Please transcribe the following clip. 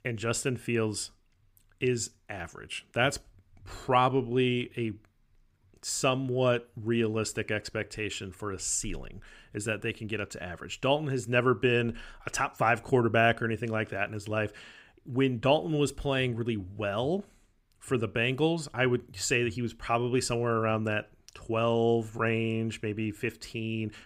and Justin Fields is average. That's probably a somewhat realistic expectation for a ceiling, is that they can get up to average. Dalton has never been a top five quarterback or anything like that in his life. When Dalton was playing really well for the Bengals, I would say that he was probably somewhere around that. 12 range maybe 15